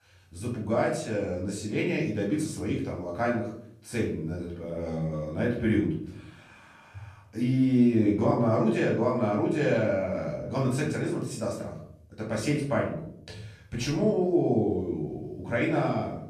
запугать население и добиться своих там, локальных цель на этот, э, на этот период и главное орудие главное орудие главная цель терроризма это всегда страх это посеять панику почему Украина